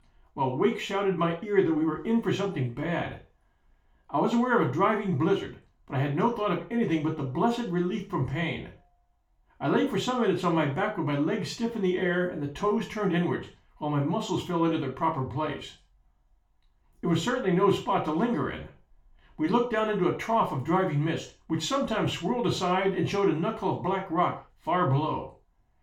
while Wake shouted my ear that we were in for something bad. I was aware of a driving blizzard, but I had no thought of anything but the blessed relief from pain. I lay for some minutes on my back with my legs stiff in the air and the toes turned inwards while my muscles fell into their proper place. It was certainly no spot to linger in. We looked down into a trough of driving mist, which sometimes swirled aside and showed a knuckle of black rock far below.